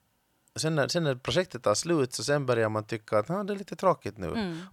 sen när, sen när projektet har slut så sen börjar man tycka att det är lite tråkigt nu.